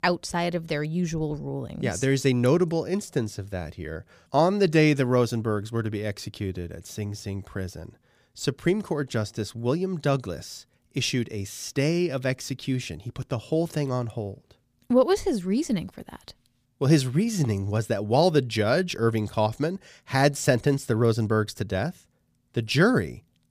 outside of their usual rulings. Yeah, there is a notable instance of that here. On the day the Rosenbergs were to be executed at Sing Sing Prison, Supreme Court Justice William Douglas issued a stay of execution. He put the whole thing on hold. What was his reasoning for that? Well, his reasoning was that while the judge, Irving Kaufman, had sentenced the Rosenbergs to death, the jury